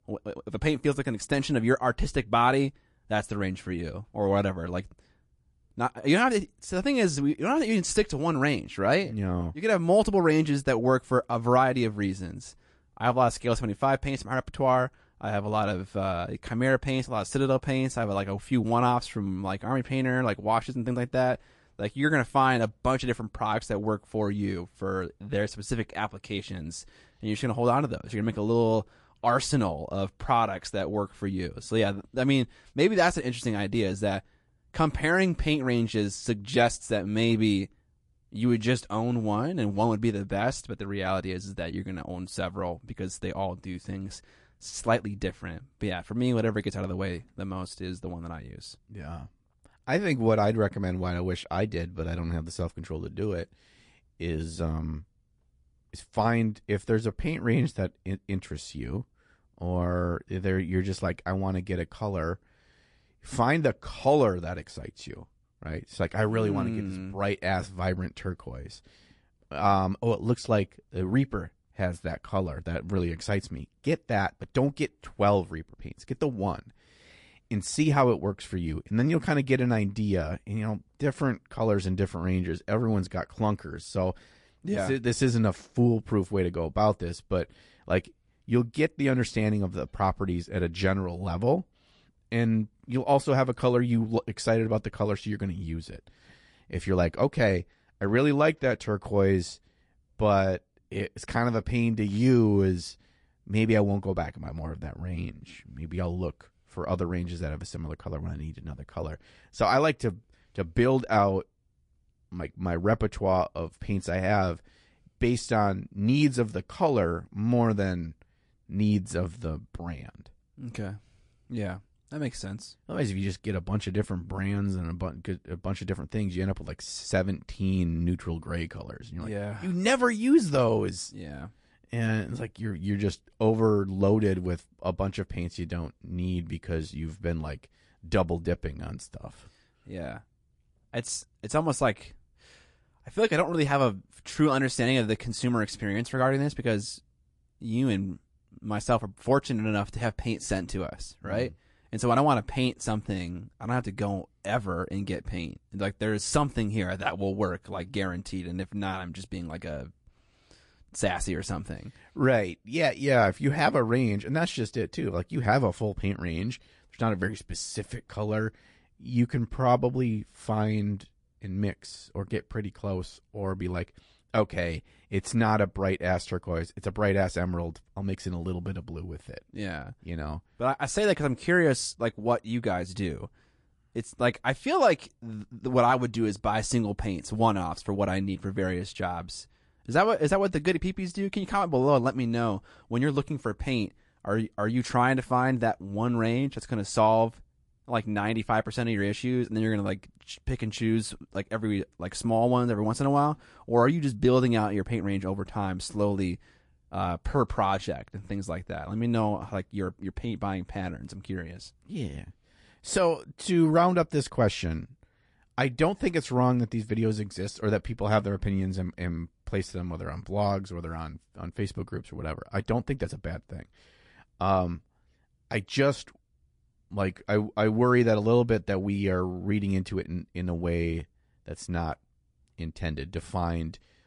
if a paint feels like an extension of your artistic body, that's the range for you or whatever. Like not, you don't have to, so the thing is you don't have to even stick to one range right yeah. you can have multiple ranges that work for a variety of reasons i have a lot of scale 75 paints in my repertoire i have a lot of uh, chimera paints a lot of citadel paints i have like a few one-offs from like army painter like washes and things like that like you're gonna find a bunch of different products that work for you for their specific applications and you're just gonna hold on to those you're gonna make a little arsenal of products that work for you so yeah i mean maybe that's an interesting idea is that Comparing paint ranges suggests that maybe you would just own one and one would be the best, but the reality is, is that you're going to own several because they all do things slightly different. But yeah, for me whatever gets out of the way the most is the one that I use. Yeah. I think what I'd recommend, why I wish I did but I don't have the self-control to do it is um is find if there's a paint range that in- interests you or there you're just like I want to get a color find the color that excites you right it's like i really want to get this bright ass vibrant turquoise um, oh it looks like the reaper has that color that really excites me get that but don't get 12 reaper paints get the one and see how it works for you and then you'll kind of get an idea and, you know different colors and different ranges everyone's got clunkers so yeah. this, this isn't a foolproof way to go about this but like you'll get the understanding of the properties at a general level and you'll also have a color you look excited about the color, so you're gonna use it. If you're like, okay, I really like that turquoise, but it's kind of a pain to use, maybe I won't go back and buy more of that range. Maybe I'll look for other ranges that have a similar color when I need another color. So I like to, to build out my, my repertoire of paints I have based on needs of the color more than needs of the brand. Okay. Yeah. That makes sense. Otherwise, if you just get a bunch of different brands and a, bu- a bunch of different things, you end up with like seventeen neutral gray colors, and you're like, yeah. you never use those." Yeah, and it's like you're you're just overloaded with a bunch of paints you don't need because you've been like double dipping on stuff. Yeah, it's it's almost like I feel like I don't really have a true understanding of the consumer experience regarding this because you and myself are fortunate enough to have paint sent to us, right? Mm-hmm. And so, when I want to paint something, I don't have to go ever and get paint. Like, there's something here that will work, like, guaranteed. And if not, I'm just being like a sassy or something. Right. Yeah. Yeah. If you have a range, and that's just it, too. Like, you have a full paint range, there's not a very specific color. You can probably find and mix or get pretty close or be like, Okay, it's not a bright ass turquoise. It's a bright ass emerald. I'll mix in a little bit of blue with it. Yeah, you know. But I say that because I'm curious, like what you guys do. It's like I feel like th- what I would do is buy single paints, one offs for what I need for various jobs. Is that what is that what the goody pee's do? Can you comment below and let me know when you're looking for paint. Are are you trying to find that one range that's going to solve? Like ninety five percent of your issues, and then you're gonna like pick and choose like every like small ones every once in a while, or are you just building out your paint range over time slowly uh, per project and things like that? Let me know like your your paint buying patterns. I'm curious. Yeah. So to round up this question, I don't think it's wrong that these videos exist or that people have their opinions and, and place them whether on blogs or they're on on Facebook groups or whatever. I don't think that's a bad thing. Um, I just like, I, I worry that a little bit that we are reading into it in, in a way that's not intended to find